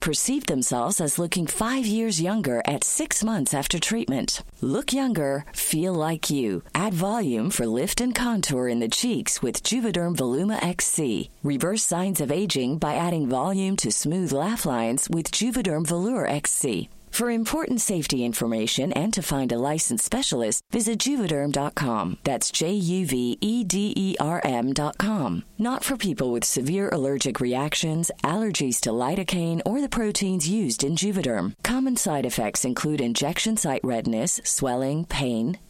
perceived themselves as looking 5 years younger at 6 months after treatment. Look younger, feel like you. Add volume for lift and contour in the cheeks with Juvederm Voluma XC. Reverse signs of aging by adding volume to smooth laugh lines with Juvederm Volure XC. For important safety information and to find a licensed specialist, visit juvederm.com. That's J U V E D E R M.com. Not for people with severe allergic reactions, allergies to lidocaine, or the proteins used in juvederm. Common side effects include injection site redness, swelling, pain,